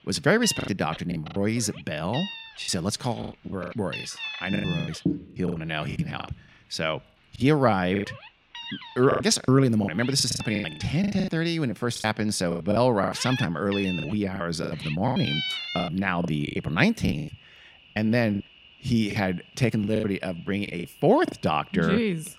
was a very respected doctor named Royce Bell." She said, "Let's call Royce. I know Royce. He'll want to know. He can help." So he arrived. Er, I guess early in the morning. Remember, this is happening like 10, 30 when it first happened. So Bell arrived sometime early in the wee hours of the morning of now the April nineteenth, and then he had taken the liberty of bringing a fourth doctor